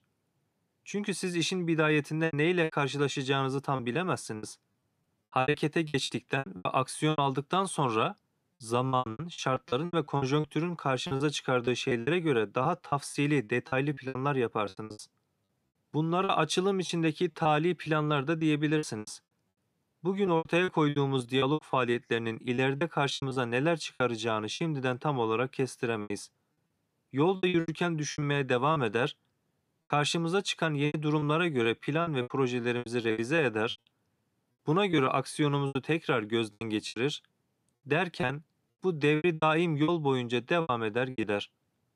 Çünkü siz işin bidayetinde ne ile karşılaşacağınızı tam bilemezsiniz. Harekete geçtikten ve aksiyon aldıktan sonra zamanın, şartların ve konjonktürün karşınıza çıkardığı şeylere göre daha tafsili, detaylı planlar yaparsınız. Bunlara açılım içindeki tali planlar da diyebilirsiniz. Bugün ortaya koyduğumuz diyalog faaliyetlerinin ileride karşımıza neler çıkaracağını şimdiden tam olarak kestiremeyiz. Yolda yürürken düşünmeye devam eder, karşımıza çıkan yeni durumlara göre plan ve projelerimizi revize eder. Buna göre aksiyonumuzu tekrar gözden geçirir. Derken bu devri daim yol boyunca devam eder gider.